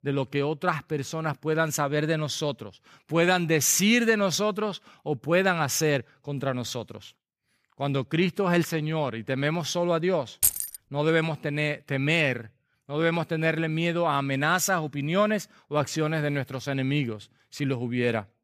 de lo que otras personas puedan saber de nosotros, puedan decir de nosotros o puedan hacer contra nosotros. Cuando Cristo es el Señor y tememos solo a Dios, no debemos tener temer no debemos tenerle miedo a amenazas, opiniones o acciones de nuestros enemigos, si los hubiera.